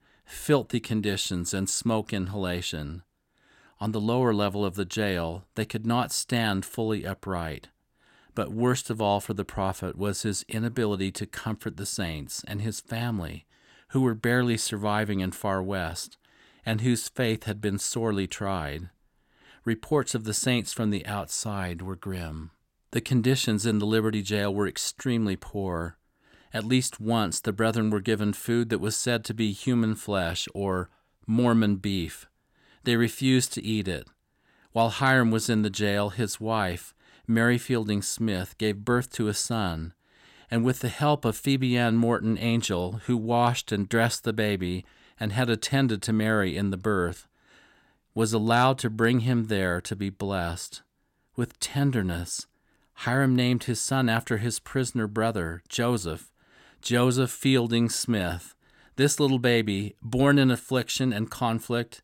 filthy conditions and smoke inhalation on the lower level of the jail they could not stand fully upright but worst of all for the prophet was his inability to comfort the saints and his family who were barely surviving in far west and whose faith had been sorely tried Reports of the saints from the outside were grim. The conditions in the Liberty Jail were extremely poor. At least once the brethren were given food that was said to be human flesh or Mormon beef. They refused to eat it. While Hiram was in the jail, his wife, Mary Fielding Smith, gave birth to a son, and with the help of Phoebe Ann Morton Angel, who washed and dressed the baby and had attended to Mary in the birth, was allowed to bring him there to be blessed. With tenderness, Hiram named his son after his prisoner brother, Joseph, Joseph Fielding Smith. This little baby, born in affliction and conflict,